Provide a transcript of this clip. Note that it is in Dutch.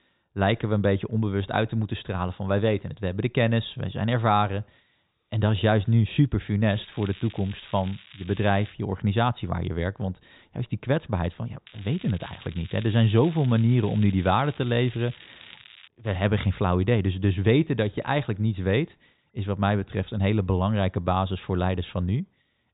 lijken we een beetje onbewust uit te moeten stralen. van wij weten het. We hebben de kennis, wij zijn ervaren. En dat is juist nu super funest voor de toekomst van je bedrijf, je organisatie waar je werkt. Want juist die kwetsbaarheid van ja, we weten het eigenlijk niet. Hè. Er zijn zoveel manieren om nu die waarde te leveren. We hebben geen flauw idee. Dus, dus weten dat je eigenlijk niets weet, is wat mij betreft een hele belangrijke basis voor leiders van nu.